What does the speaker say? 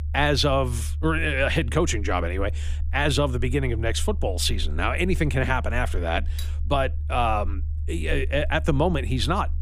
as of or a head coaching job anyway, as of the beginning of next football season. Now anything can happen after that, but um, at the moment he's not.